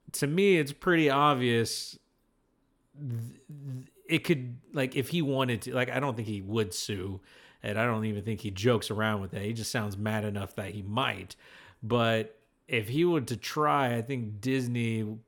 to me it's pretty obvious th- th- it could, like, if he wanted to, like, I don't think he would sue and I don't even think he jokes around with that. He just sounds mad enough that he might. But if he were to try, I think Disney